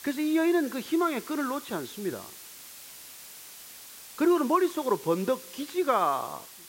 그래서 이 여인은 그 희망의 끈을 놓지 않습니다 그리고는 머릿속으로 번덕 기지가